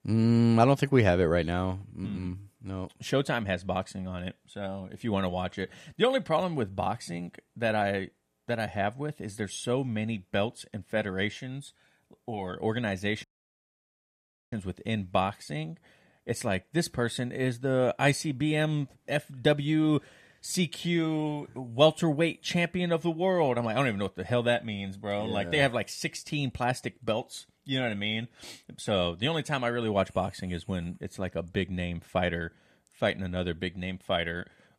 Mm, I don't think we have it right now. Mm. No. Showtime has boxing on it. So, if you want to watch it, the only problem with boxing that I that I have with is there's so many belts and federations or organizations within boxing. It's like this person is the ICBM FW CQ Welterweight Champion of the World. I'm like I don't even know what the hell that means, bro. Yeah. Like they have like 16 plastic belts, you know what I mean? So, the only time I really watch boxing is when it's like a big name fighter fighting another big name fighter.